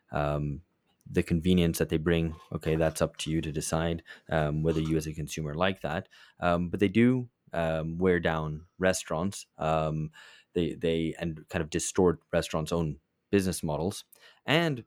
um, the convenience that they bring, okay, that's up to you to decide um, whether you as a consumer like that. Um, but they do um, wear down restaurants, um, they they and kind of distort restaurants' own business models, and